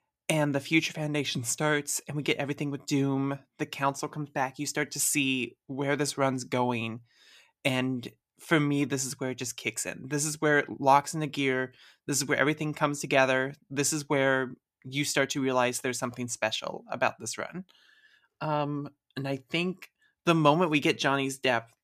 and the future foundation starts and we get everything with doom the council comes back you start to see where this run's going and for me, this is where it just kicks in. This is where it locks in the gear. This is where everything comes together. This is where you start to realize there's something special about this run. Um, and I think the moment we get Johnny's death,